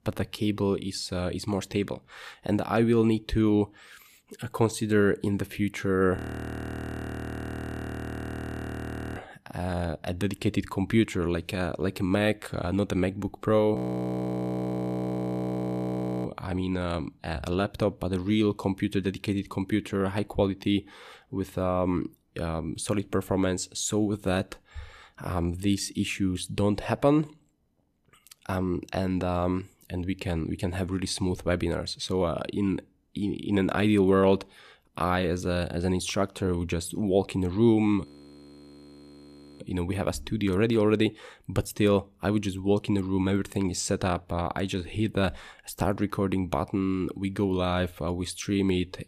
but the cable is, uh, is more stable and I will need to, uh, consider in the future uh, a dedicated computer, like a like a Mac, uh, not a MacBook Pro. I mean, um, a, a laptop, but a real computer, dedicated computer, high quality, with um, um solid performance, so that um, these issues don't happen. Um and um and we can we can have really smooth webinars. So uh, in in in an ideal world. I as a, as an instructor would just walk in the room. You know, we have a studio already, already. But still, I would just walk in the room. Everything is set up. Uh, I just hit the start recording button. We go live. Uh, we stream it.